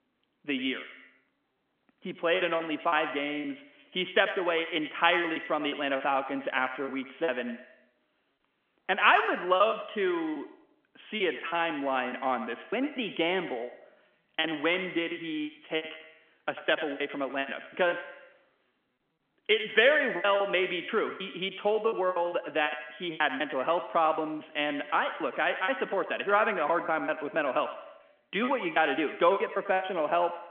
the year. He played in only five games. He stepped away entirely from the Atlanta Falcons after week seven. And I would love to see a timeline on this. When did he gamble and when did he take a step away from Atlanta? Because it very well may be true. He, he told the world that he had mental health problems. And I, look, I, I support that. If you're having a hard time met- with mental health, do what you got to do. Go get professional help.